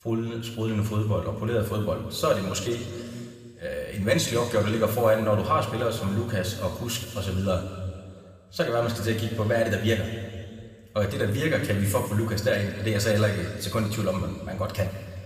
sprudlende fodbold og poleret fodbold, så er det måske en vanskelig opgave, der ligger foran, når du har spillere som Lukas og Kusk og Så, videre. så kan det være, at man skal til at kigge på, hvad er det, der virker? Og det, der virker, kan vi få for Lukas derind? Og det er jeg så heller ikke et sekund i tvivl om, at man godt kan.